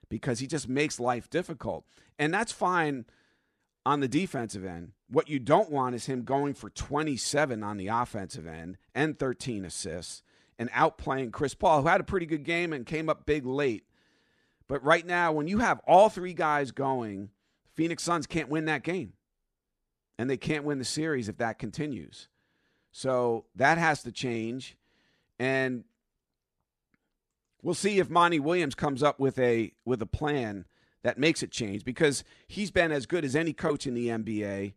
because he just makes life difficult. And that's fine on the defensive end. What you don't want is him going for 27 on the offensive end, and 13 assists and outplaying Chris Paul, who had a pretty good game and came up big late. But right now, when you have all three guys going, Phoenix Suns can't win that game and they can't win the series if that continues. So that has to change. And we'll see if Monty Williams comes up with a with a plan. That makes it change because he's been as good as any coach in the NBA.